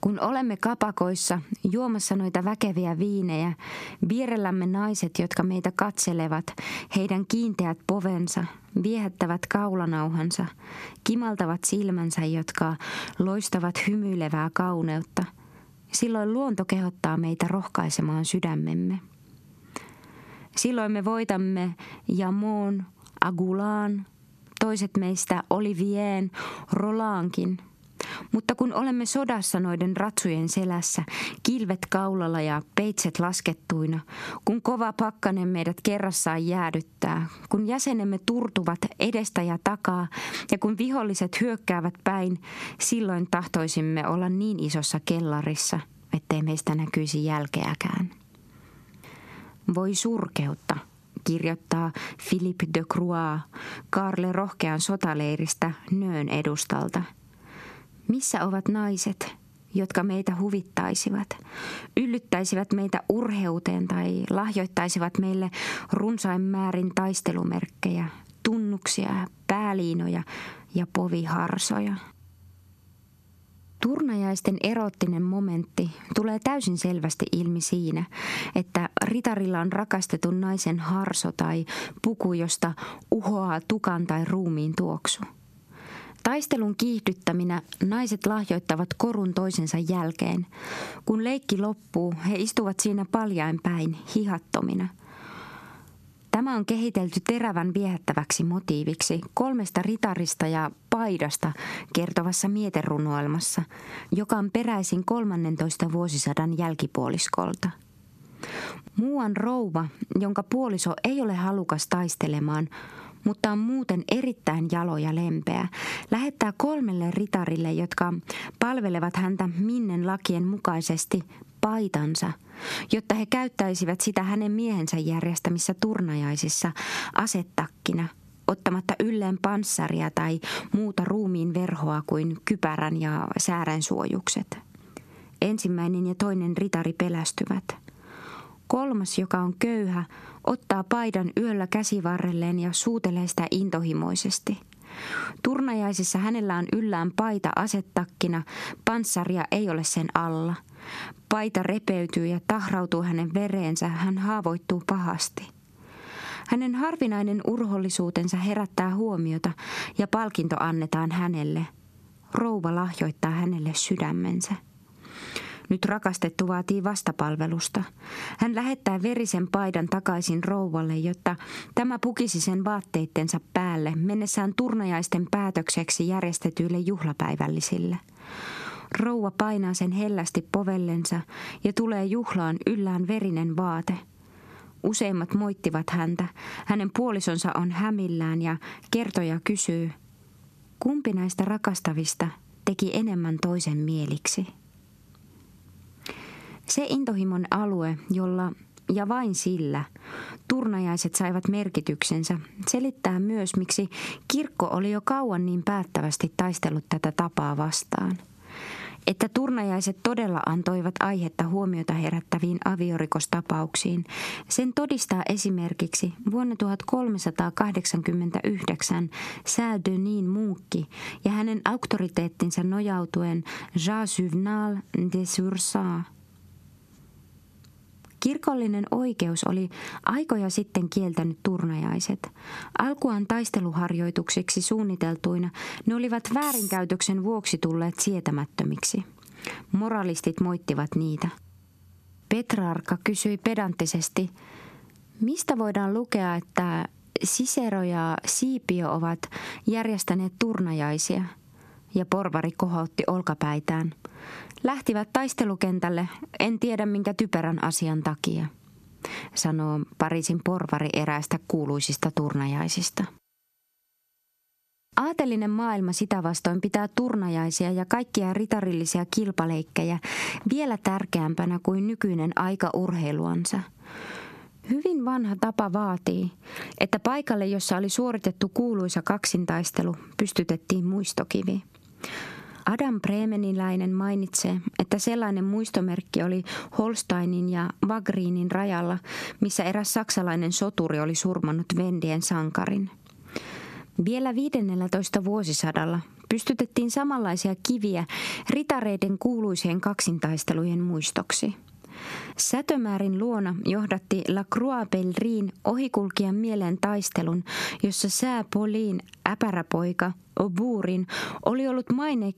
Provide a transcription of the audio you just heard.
Kun olemme kapakoissa juomassa noita väkeviä viinejä, vierellämme naiset, jotka meitä katselevat, heidän kiinteät povensa, viehättävät kaulanauhansa, kimaltavat silmänsä, jotka loistavat hymyilevää kauneutta. Silloin luonto kehottaa meitä rohkaisemaan sydämemme. Silloin me voitamme Jamon, Agulaan, toiset meistä Olivien, Rolaankin. Mutta kun olemme sodassa noiden ratsujen selässä, kilvet kaulalla ja peitset laskettuina, kun kova pakkanen meidät kerrassaan jäädyttää, kun jäsenemme turtuvat edestä ja takaa ja kun viholliset hyökkäävät päin, silloin tahtoisimme olla niin isossa kellarissa, ettei meistä näkyisi jälkeäkään. Voi surkeutta, kirjoittaa Philippe de Croix, Karle Rohkean sotaleiristä Nöön edustalta. Missä ovat naiset, jotka meitä huvittaisivat? Yllyttäisivät meitä urheuteen tai lahjoittaisivat meille runsain määrin taistelumerkkejä, tunnuksia, pääliinoja ja poviharsoja. Turnajaisten erottinen momentti tulee täysin selvästi ilmi siinä, että ritarilla on rakastetun naisen harso tai puku, josta uhoaa tukan tai ruumiin tuoksu. Taistelun kiihdyttäminä naiset lahjoittavat korun toisensa jälkeen. Kun leikki loppuu, he istuvat siinä paljain päin hihattomina. Tämä on kehitelty terävän viehättäväksi motiiviksi kolmesta ritarista ja paidasta kertovassa mieterunoelmassa, joka on peräisin 13. vuosisadan jälkipuoliskolta. Muuan rouva, jonka puoliso ei ole halukas taistelemaan, mutta on muuten erittäin jalo ja lempeä, lähettää kolmelle ritarille, jotka palvelevat häntä minnen lakien mukaisesti, paitansa jotta he käyttäisivät sitä hänen miehensä järjestämissä turnajaisissa asettakkina, ottamatta ylleen panssaria tai muuta ruumiin verhoa kuin kypärän ja säären Ensimmäinen ja toinen ritari pelästyvät. Kolmas, joka on köyhä, ottaa paidan yöllä käsivarrelleen ja suutelee sitä intohimoisesti. Turnajaisissa hänellä on yllään paita asettakkina, panssaria ei ole sen alla. Paita repeytyy ja tahrautuu hänen vereensä, hän haavoittuu pahasti. Hänen harvinainen urhollisuutensa herättää huomiota ja palkinto annetaan hänelle. Rouva lahjoittaa hänelle sydämensä. Nyt rakastettu vaatii vastapalvelusta. Hän lähettää verisen paidan takaisin rouvalle, jotta tämä pukisi sen vaatteittensa päälle, mennessään turnajaisten päätökseksi järjestetyille juhlapäivällisille rouva painaa sen hellästi povellensa ja tulee juhlaan yllään verinen vaate. Useimmat moittivat häntä, hänen puolisonsa on hämillään ja kertoja kysyy, kumpi näistä rakastavista teki enemmän toisen mieliksi. Se intohimon alue, jolla ja vain sillä turnajaiset saivat merkityksensä, selittää myös, miksi kirkko oli jo kauan niin päättävästi taistellut tätä tapaa vastaan että turnajaiset todella antoivat aihetta huomiota herättäviin aviorikostapauksiin. Sen todistaa esimerkiksi vuonna 1389 säädön Niin muukki, ja hänen auktoriteettinsa nojautuen Jean Suvenal de Sursa. Kirkollinen oikeus oli aikoja sitten kieltänyt turnajaiset – Alkuaan taisteluharjoituksiksi suunniteltuina ne olivat väärinkäytöksen vuoksi tulleet sietämättömiksi. Moralistit moittivat niitä. Petrarka kysyi pedanttisesti, mistä voidaan lukea, että Sisero ja Siipio ovat järjestäneet turnajaisia. Ja porvari kohautti olkapäitään. Lähtivät taistelukentälle, en tiedä minkä typerän asian takia sanoo Pariisin porvari eräästä kuuluisista turnajaisista. Aatelinen maailma sitä vastoin pitää turnajaisia ja kaikkia ritarillisia kilpaleikkejä vielä tärkeämpänä kuin nykyinen aika urheiluansa. Hyvin vanha tapa vaatii, että paikalle, jossa oli suoritettu kuuluisa kaksintaistelu, pystytettiin muistokivi. Adam Bremeniläinen mainitsee, että sellainen muistomerkki oli Holsteinin ja Wagriinin rajalla, missä eräs saksalainen soturi oli surmannut Vendien sankarin. Vielä 15. vuosisadalla pystytettiin samanlaisia kiviä ritareiden kuuluisien kaksintaistelujen muistoksi. Sätömäärin luona johdatti La Croix Bellerin ohikulkijan mieleen taistelun, jossa Sää Poliin äpäräpoika Obourin oli ollut